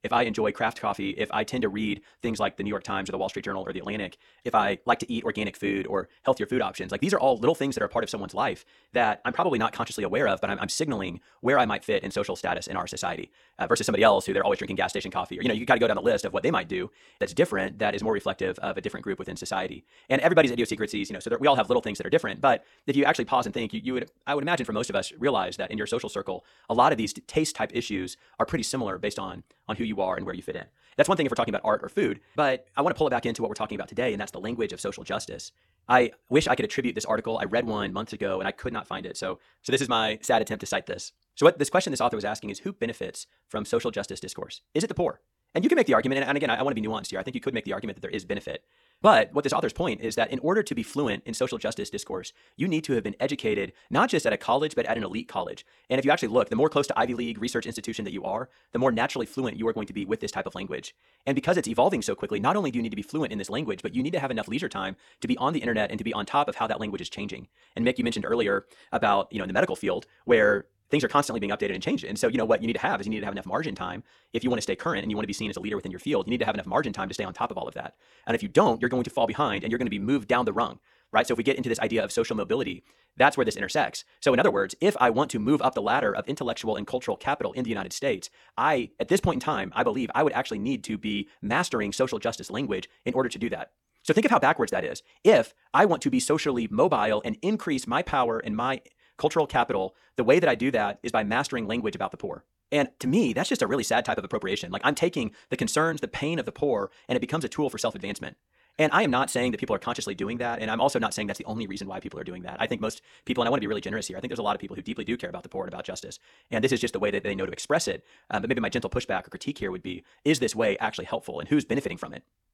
if I enjoy craft coffee, if I tend to read things like the New York Times or the Wall Street Journal or the Atlantic, if I like to eat organic food or healthier food options, like these are all little things that are a part of someone's life that I'm probably not consciously aware of, but I'm, I'm signaling where i might fit in social status in our society uh, versus somebody else who they're always drinking gas station coffee or you know you could kind of go down the list of what they might do that's different that is more reflective of a different group within society and everybody's idiosyncrasies you know so there, we all have little things that are different but if you actually pause and think you, you would i would imagine for most of us realize that in your social circle a lot of these t- taste type issues are pretty similar based on on who you are and where you fit in that's one thing if we're talking about art or food, but I want to pull it back into what we're talking about today, and that's the language of social justice. I wish I could attribute this article. I read one months ago and I could not find it. So, so this is my sad attempt to cite this. So, what this question this author was asking is who benefits from social justice discourse? Is it the poor? And you can make the argument, and, and again, I, I want to be nuanced here. I think you could make the argument that there is benefit. But what this author's point is that in order to be fluent in social justice discourse, you need to have been educated not just at a college, but at an elite college. And if you actually look, the more close to Ivy League research institution that you are, the more naturally fluent you are going to be with this type of language. And because it's evolving so quickly, not only do you need to be fluent in this language, but you need to have enough leisure time to be on the internet and to be on top of how that language is changing. And Mick, you mentioned earlier, about, you know, in the medical field where things are constantly being updated and changed. And so, you know, what you need to have is you need to have enough margin time if you want to stay current and you want to be seen as a leader within your field. You need to have enough margin time to stay on top of all of that. And if you don't, you're going to fall behind and you're going to be moved down the rung, right? So, if we get into this idea of social mobility, that's where this intersects. So, in other words, if I want to move up the ladder of intellectual and cultural capital in the United States, I, at this point in time, I believe I would actually need to be mastering social justice language in order to do that. So think of how backwards that is. If I want to be socially mobile and increase my power and my cultural capital, the way that I do that is by mastering language about the poor. And to me, that's just a really sad type of appropriation. Like I'm taking the concerns, the pain of the poor, and it becomes a tool for self advancement. And I am not saying that people are consciously doing that. And I'm also not saying that's the only reason why people are doing that. I think most people, and I want to be really generous here, I think there's a lot of people who deeply do care about the poor and about justice. And this is just the way that they know to express it. Um, but maybe my gentle pushback or critique here would be is this way actually helpful? And who's benefiting from it?